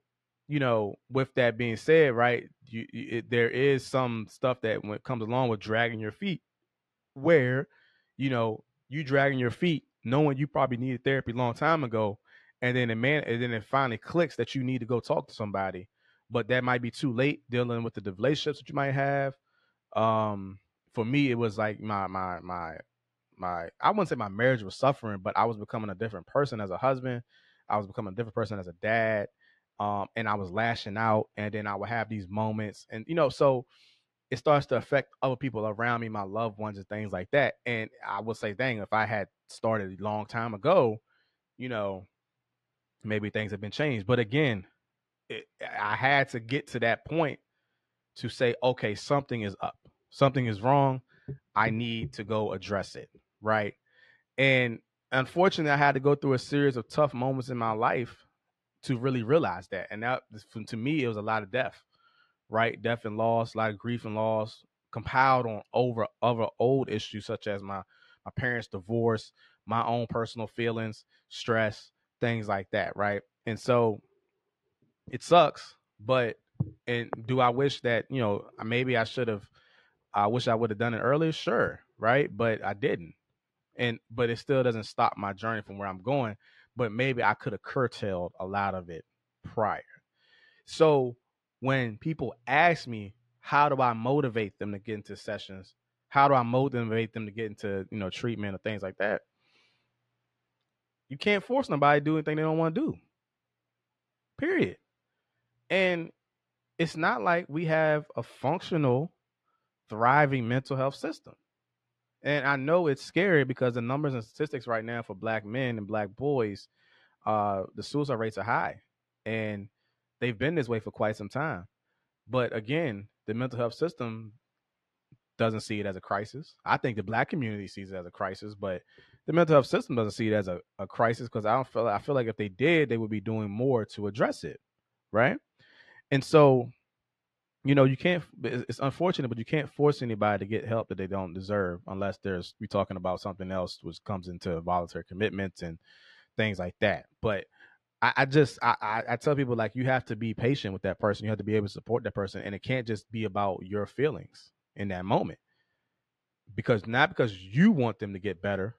you know with that being said right you, you, it, there is some stuff that comes along with dragging your feet where you know you dragging your feet knowing you probably needed therapy a long time ago and then it man, and then it finally clicks that you need to go talk to somebody, but that might be too late dealing with the relationships that you might have. Um, for me, it was like my my my my I wouldn't say my marriage was suffering, but I was becoming a different person as a husband. I was becoming a different person as a dad, um, and I was lashing out. And then I would have these moments, and you know, so it starts to affect other people around me, my loved ones, and things like that. And I would say, dang, if I had started a long time ago, you know. Maybe things have been changed, but again, it, I had to get to that point to say, "Okay, something is up, something is wrong. I need to go address it." Right, and unfortunately, I had to go through a series of tough moments in my life to really realize that. And that to me, it was a lot of death, right, death and loss, a lot of grief and loss, compiled on over other old issues such as my my parents' divorce, my own personal feelings, stress things like that right and so it sucks but and do i wish that you know maybe i should have i uh, wish i would have done it earlier sure right but i didn't and but it still doesn't stop my journey from where i'm going but maybe i could have curtailed a lot of it prior so when people ask me how do i motivate them to get into sessions how do i motivate them to get into you know treatment or things like that you can't force nobody to do anything they don't want to do. Period. And it's not like we have a functional, thriving mental health system. And I know it's scary because the numbers and statistics right now for black men and black boys, uh the suicide rates are high and they've been this way for quite some time. But again, the mental health system doesn't see it as a crisis. I think the black community sees it as a crisis, but the mental health system doesn't see it as a, a crisis because I don't feel I feel like if they did they would be doing more to address it, right? And so, you know, you can't. It's unfortunate, but you can't force anybody to get help that they don't deserve unless there's we talking about something else which comes into voluntary commitments and things like that. But I, I just I, I I tell people like you have to be patient with that person. You have to be able to support that person, and it can't just be about your feelings in that moment because not because you want them to get better